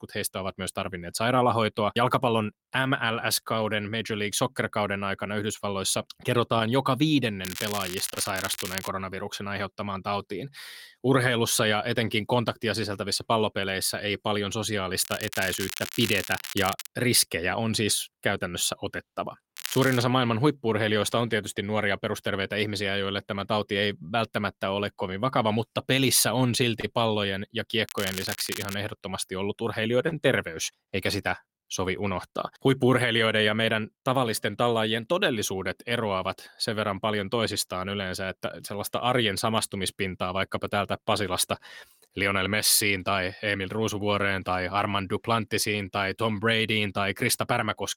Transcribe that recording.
heistä ovat myös tarvinneet sairaalahoitoa. Jalkapallon MLS-kauden, Major League Soccer-kauden aikana Yhdysvalloissa kerrotaan joka viidennen pelaajista sairastuneen koronaviruksen aiheuttamaan tautiin. Urheilussa ja etenkin kontaktia sisältävissä pallopeleissä ei paljon sosiaalista etäisyyttä pidetä ja riskejä on siis käytännössä otettava. Suurin osa maailman huippurheilijoista on tietysti nuoria perusterveitä ihmisiä, joille tämä tauti ei välttämättä ole kovin vakava, mutta pelissä on silti pallojen ja kiekkojen lisäksi ihan ehdottomasti ollut urheilijoiden terveys, eikä sitä sovi unohtaa. Huippurheilijoiden ja meidän tavallisten tallajien todellisuudet eroavat sen verran paljon toisistaan yleensä, että sellaista arjen samastumispintaa vaikkapa täältä Pasilasta. Lionel Messiin tai Emil Ruusuvuoreen tai Armand Duplantisiin tai Tom Bradyin tai Krista